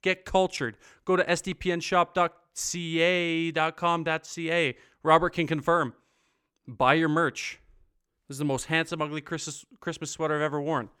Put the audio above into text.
get cultured. Go to SDPNshop.ca.com.ca. Robert can confirm. Buy your merch. This is the most handsome, ugly Christmas sweater I've ever worn.